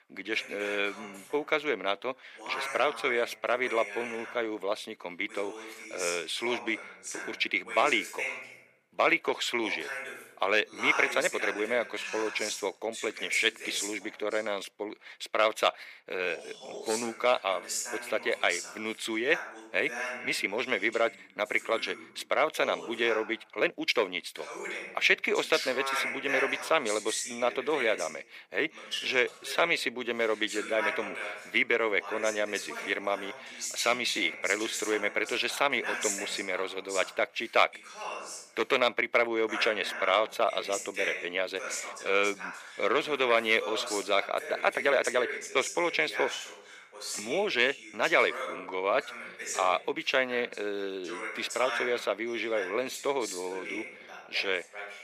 kde poukazujem na to, že správcovia z pravidla ponúkajú vlastníkom bytov služby v určitých balíkoch. Balíkoch služieb. Ale my predsa nepotrebujeme ako spoločenstvo kompletne všetky služby, ktoré nám spol- správca e, ponúka a v podstate aj vnúcuje. Hej, my si môžeme vybrať napríklad, že správca nám bude robiť len účtovníctvo. A všetky ostatné veci si budeme robiť sami, lebo na to dohliadame. Hej, že sami si budeme robiť, dajme tomu, výberové konania medzi firmami a sami si ich prelustrujeme, pretože sami o tom musíme rozhodovať tak či tak. Toto nám pripravuje obyčajne správca a za to bere peniaze. E, rozhodovanie o schôdzach a, a, tak ďalej, a tak ďalej. To spoločenstvo môže naďalej fungovať a obyčajne e, tí správcovia sa využívajú len z toho dôvodu, že